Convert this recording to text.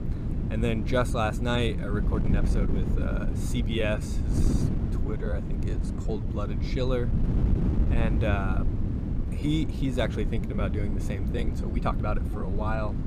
And then just last night, I recorded an episode with uh, CBS, his Twitter, I think, is Cold Blooded Schiller and uh he he's actually thinking about doing the same thing, and so we talked about it for a while.